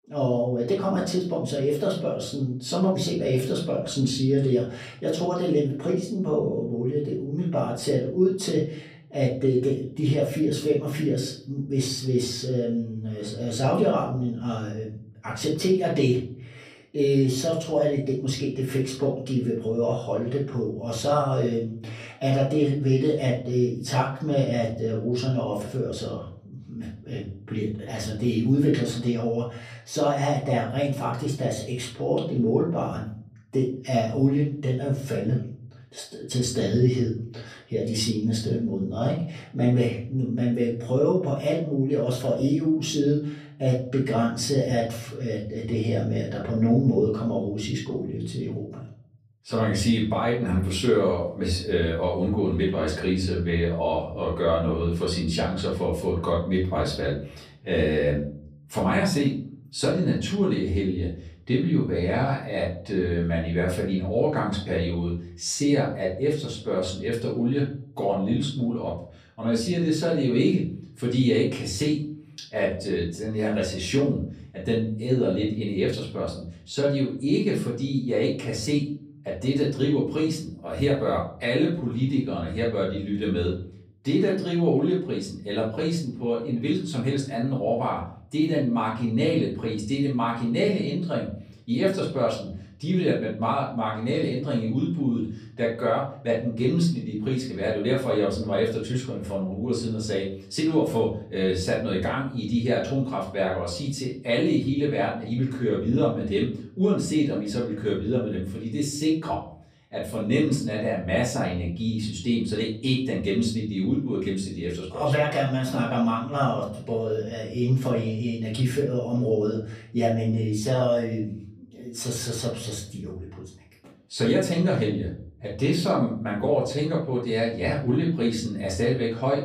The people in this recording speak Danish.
og øh, det kommer et tidspunkt så efterspørgselen, så må vi se hvad efterspørgselen siger der jeg tror at det lever prisen på olie det umiddelbart, ser det ud til at øh, de her 80-85 hvis, hvis øh, øh, Saudi-Arabien øh, accepterer det så tror jeg, at det er måske det fikspunkt, de vil prøve at holde det på. Og så er der det ved det, at i takt med, at russerne opfører sig, bliver, altså det udvikler sig derovre, så er der rent faktisk deres eksport, det målbare af olien, den er jo faldet til stadighed her de seneste måneder. Ikke? Man, vil, man vil prøve på alt muligt, også fra eu side at begrænse, at, at det her med, at der på nogen måde kommer russisk olie til Europa. Så man kan sige, at Biden han forsøger at undgå en midtvejskrise ved at, at gøre noget for sine chancer for at få et godt midtvejsvalg. For mig at se. Så det naturlige helge, det vil jo være, at man i hvert fald i en overgangsperiode ser, at efterspørgselen efter olie går en lille smule op. Og når jeg siger det, så er det jo ikke, fordi jeg ikke kan se, at den her recession, at den æder lidt ind i efterspørgselen. Så er det jo ikke, fordi jeg ikke kan se, at det, der driver prisen, og her bør alle politikerne, her bør de lytte med, det, der driver olieprisen, eller prisen på en hvilken som helst anden råvare, det er den marginale pris, det er den marginale ændring i efterspørgselen, divideret med den marginale ændring i udbuddet, der gør, hvad den gennemsnitlige pris skal være. Det var derfor, at jeg var efter tyskerne for nogle uger siden og sagde, se nu at få sat noget i gang i de her atomkraftværker og sige til alle i hele verden, at I vil køre videre med dem, uanset om I så vil køre videre med dem, fordi det sikrer, at fornemmelsen af, at der er masser af energi i systemet, så det er ikke den gennemsnitlige udbud og gennemsnitlige efterspørgsel. Og hver gang man snakker mangler både inden for energiområdet, jamen så, øh, så, så, så, så, stiger olieprisen ikke. Så jeg tænker, Helge, at det, som man går og tænker på, det er, ja, olieprisen er stadigvæk høj,